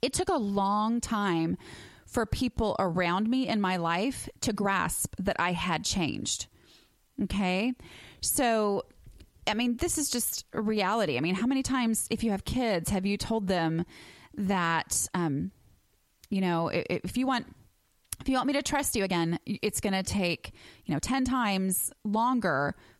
it took a long time for people around me in my life to grasp that I had changed. Okay, so i mean this is just reality i mean how many times if you have kids have you told them that um, you know if, if you want if you want me to trust you again it's going to take you know 10 times longer